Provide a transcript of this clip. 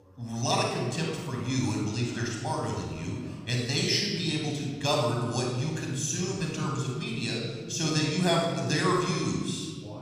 a lot of contempt for you and believes they're smarter than you, and they should be able to govern what you consume in terms of media so that you have their views.